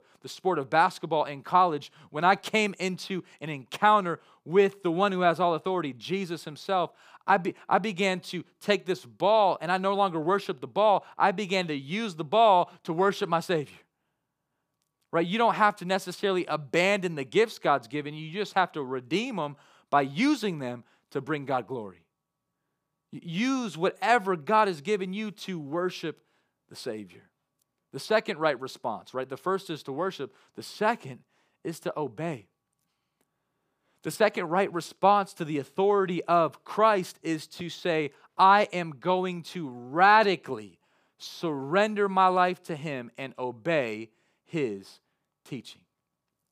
the sport of basketball in college. When I came into an encounter with the one who has all authority, Jesus himself, I, be, I began to take this ball, and I no longer worship the ball. I began to use the ball to worship my Savior. Right? you don't have to necessarily abandon the gifts god's given you just have to redeem them by using them to bring god glory use whatever god has given you to worship the savior the second right response right the first is to worship the second is to obey the second right response to the authority of christ is to say i am going to radically surrender my life to him and obey his Teaching.